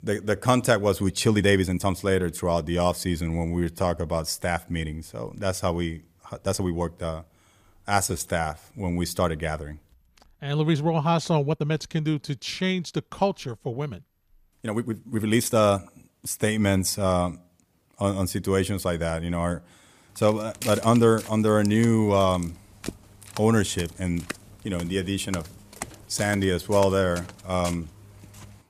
the, the contact was with Chili Davis and Tom Slater throughout the offseason when we were talking about staff meetings. So that's how we, that's how we worked uh, as a staff when we started gathering. And Luis Rojas on what the Mets can do to change the culture for women. You know, we, we've we've released uh, statements uh, on, on situations like that. You know, our, so but under under a new um, ownership, and you know, in the addition of Sandy as well, there, um,